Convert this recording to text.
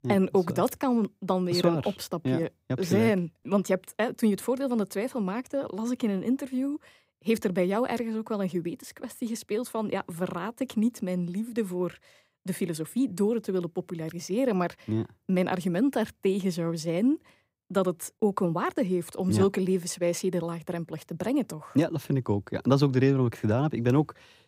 en ook dat kan dan weer een opstapje ja, je hebt zijn. Want je hebt, hè, toen je het voordeel van de twijfel maakte, las ik in een interview, heeft er bij jou ergens ook wel een gewetenskwestie gespeeld van ja, verraad ik niet mijn liefde voor de filosofie door het te willen populariseren, maar ja. mijn argument daartegen zou zijn dat het ook een waarde heeft om ja. zulke levenswijsheden laagdrempelig te brengen, toch? Ja, dat vind ik ook. Ja, dat is ook de reden waarom ik het gedaan heb. Ik ben ook...